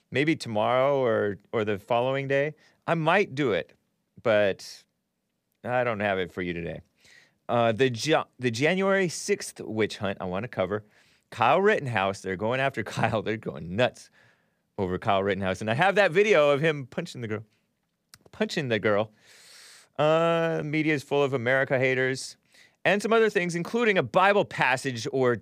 maybe tomorrow or, or the following day? I might do it, but I don't have it for you today. Uh, the, ja- the January 6th witch hunt, I want to cover. Kyle Rittenhouse, they're going after Kyle. They're going nuts over Kyle Rittenhouse. And I have that video of him punching the girl. Punching the girl. Uh, Media is full of America haters and some other things, including a Bible passage or